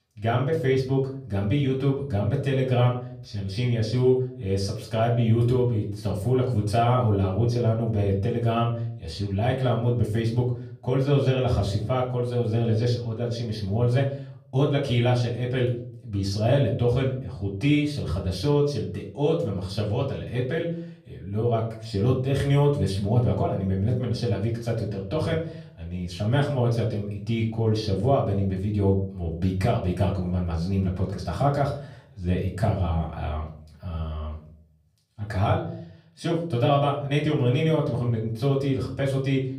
גם בפייסבוק, גם ביוטיוב, גם בטלגרם, שאנשים ישו סאבסקרייב uh, ביוטיוב, יצטרפו לקבוצה או לערוץ שלנו בטלגרם, ישו לייק לעמוד בפייסבוק, כל זה עוזר לחשיפה, כל זה עוזר לזה שעוד אנשים ישמעו על זה, עוד לקהילה של אפל. בישראל לתוכן איכותי של חדשות של דעות ומחשבות על אפל לא רק שאלות טכניות ושמורות והכל אני באמת מנסה להביא קצת יותר תוכן. אני שמח מאוד שאתם איתי כל שבוע בין אם בווידאו או בעיקר בעיקר כמובן מאזינים לפודקאסט אחר כך זה עיקר ה- ה- ה- הקהל. שוב תודה רבה אני הייתי אומר ניניו אתם יכולים למצוא אותי לחפש אותי